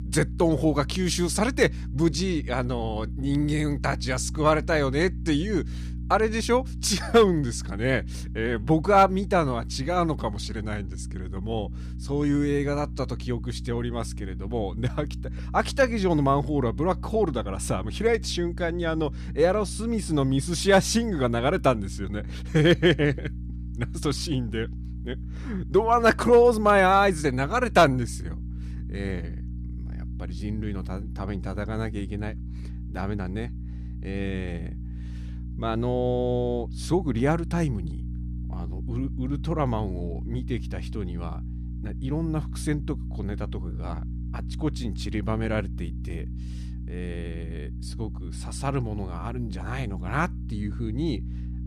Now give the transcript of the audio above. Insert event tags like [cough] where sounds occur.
ットン砲が吸収されて、無事、あのー、人間たちは救われたよねっていう、あれでしょ違うんですかね、えー、僕が見たのは違うのかもしれないんですけれども、そういう映画だったと記憶しておりますけれども、で秋田、秋田議場のマンホールはブラックホールだからさ、もう開いた瞬間にあの、エアロスミスのミスシアシングが流れたんですよね。な [laughs] へラストシーンで。ね、ドアナ・クローズ・マイ・アーイズで流れたんですよ。えーまあ、やっぱり人類のた,ために戦かなきゃいけない。ダメだね。えーまあのー、すごくリアルタイムにあのウ,ルウルトラマンを見てきた人にはないろんな伏線とか小ネタとかがあちこちに散りばめられていて、えー、すごく刺さるものがあるんじゃないのかなっていうふうに